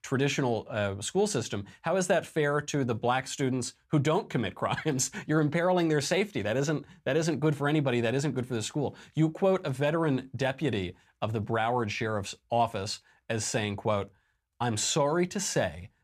traditional uh, school system how is that fair to the black students who don't commit crimes you're imperiling their safety that isn't, that isn't good for anybody that isn't good for the school you quote a veteran deputy of the broward sheriff's office as saying quote i'm sorry to say